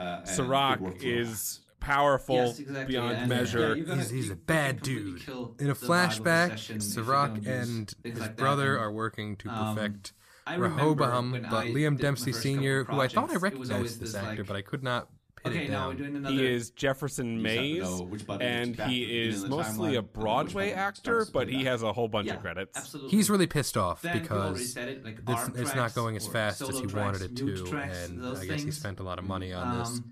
Serac is powerful beyond yeah. measure. He's he's a bad dude. In a flashback, Serac and his brother are working to perfect Rehoboam, but Liam Dempsey Sr., who I thought I recognized this actor, but I could not pit it down. He is Jefferson Mays, and he is mostly a Broadway actor, but he has a whole bunch of credits. He's really pissed off because it's not going as fast as he wanted it to, and I guess he spent a lot of money on this,